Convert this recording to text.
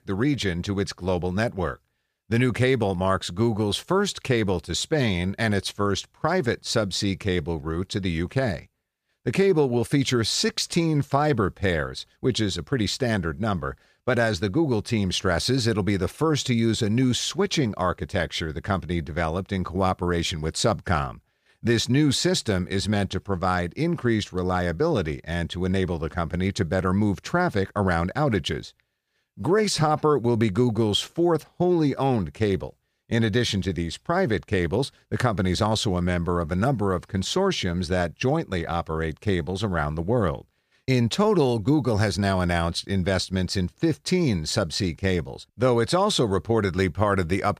the region to its global network. The new cable marks Google's first cable to Spain and its first private subsea cable route to the UK. The cable will feature 16 fiber pairs, which is a pretty standard number, but as the Google team stresses, it'll be the first to use a new switching architecture the company developed in cooperation with Subcom. This new system is meant to provide increased reliability and to enable the company to better move traffic around outages. Grace Hopper will be Google's fourth wholly owned cable. In addition to these private cables, the company is also a member of a number of consortiums that jointly operate cables around the world. In total, Google has now announced investments in 15 subsea cables, though it's also reportedly part of the